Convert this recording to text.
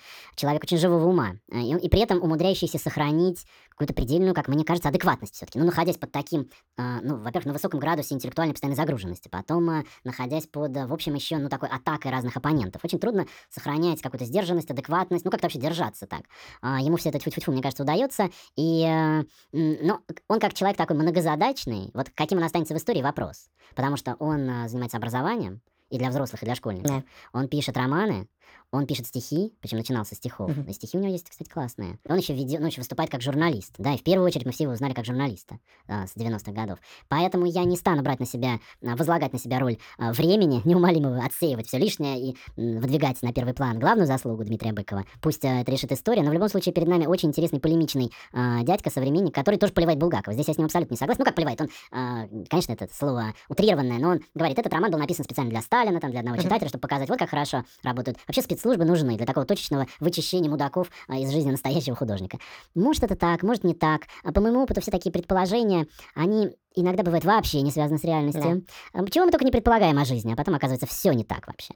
человек очень живого ума, и, он, и при этом умудряющийся сохранить какую-то предельную, как мне кажется, адекватность все-таки. Ну, находясь под таким ну, во-первых, на высоком градусе интеллектуальной постоянной загруженности, потом находясь под, в общем, еще ну, такой атакой разных оппонентов. Очень трудно сохранять какую-то сдержанность, адекватность, ну, как-то вообще держаться так. Ему все это тьфу тьфу, мне кажется, удается. И... Но он как человек такой многозадачный, вот каким он останется в истории, вопрос. Потому что он занимается образованием, и для взрослых, и для школьников. Yeah. Он пишет романы, он пишет стихи, причем начинал со стихов. Uh-huh. И стихи у него есть, кстати, классные. Он еще, в виде... ну, еще выступает как журналист. Да? И в первую очередь мы все его узнали как журналиста да, с 90-х годов. Поэтому я не стану брать на себя возлагать на себя роль времени неумолимого отсеивать все лишнее и выдвигать на первый план главную заслугу дмитрия быкова пусть это решит история но в любом случае перед нами очень интересный полемичный дядька современник который тоже поливает булгакова здесь я с ним абсолютно не согласен ну как поливает он конечно это слово утрированное но он говорит этот роман был написан специально для сталина там для одного читателя угу. чтобы показать вот как хорошо работают вообще спецслужбы бы нужны для такого точечного вычищения мудаков из жизни настоящего художника. Может это так, может не так. По моему опыту, все такие предположения, они иногда бывают вообще не связаны с реальностью. Да. Чего мы только не предполагаем о жизни, а потом оказывается все не так вообще.